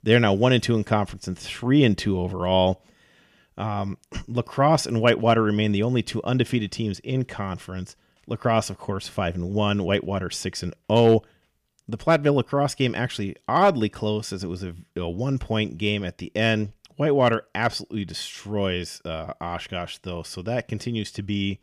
they're now one and two in conference and three and two overall um, lacrosse and Whitewater remain the only two undefeated teams in conference. Lacrosse, of course, five and one. Whitewater six and zero. Oh. The Platteville lacrosse game actually oddly close, as it was a, a one point game at the end. Whitewater absolutely destroys uh, Oshkosh, though, so that continues to be